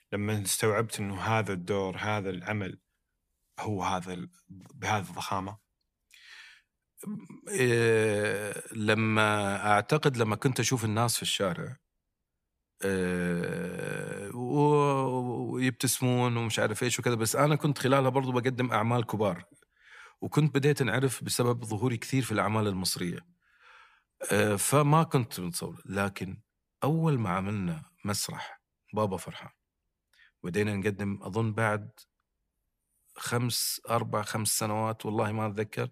لما استوعبت انه هذا الدور هذا العمل هو هذا ال... بهذه الضخامه؟ إيه لما اعتقد لما كنت اشوف الناس في الشارع أه ويبتسمون ومش عارف ايش وكذا بس انا كنت خلالها برضو بقدم اعمال كبار وكنت بديت انعرف بسبب ظهوري كثير في الاعمال المصريه. أه فما كنت متصور لكن اول ما عملنا مسرح بابا فرحان بدينا نقدم اظن بعد خمس اربع خمس سنوات والله ما اتذكر